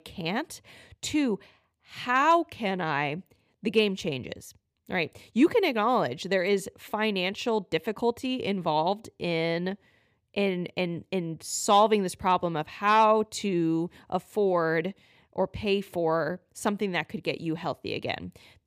can't to how can I, the game changes. Right. You can acknowledge there is financial difficulty involved in in in in solving this problem of how to afford. Or pay for something that could get you healthy again.